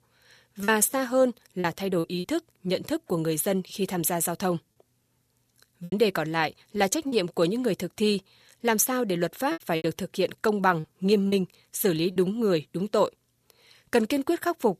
và xa hơn là thay đổi ý thức, nhận thức của người dân khi tham gia giao thông. Vấn đề còn lại là trách nhiệm của những người thực thi, làm sao để luật pháp phải được thực hiện công bằng, nghiêm minh, xử lý đúng người, đúng tội. Cần kiên quyết khắc phục,